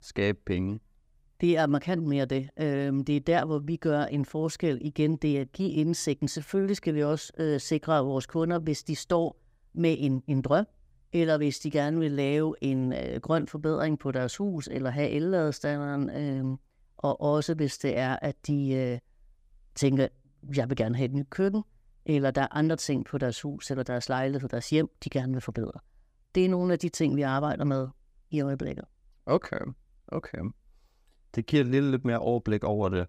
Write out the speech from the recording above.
skabe penge? Det er markant mere det. Det er der, hvor vi gør en forskel igen. Det er at give indsigten. Selvfølgelig skal vi også uh, sikre vores kunder, hvis de står med en, en drøm, eller hvis de gerne vil lave en uh, grøn forbedring på deres hus, eller have elladestanderen, uh, og også hvis det er, at de uh, tænker, jeg vil gerne have et nyt køkken, eller der er andre ting på deres hus, eller deres lejlighed, deres hjem, de gerne vil forbedre. Det er nogle af de ting, vi arbejder med i øjeblikket. Okay. okay. Det giver lidt mere overblik over det,